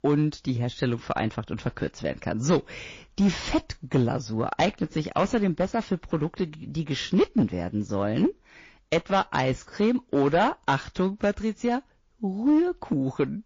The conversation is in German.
und die Herstellung vereinfacht und verkürzt werden kann. So, die Fettglasur eignet sich außerdem besser für Produkte, die geschnitten werden sollen, etwa Eiscreme oder Achtung, Patricia, Rührkuchen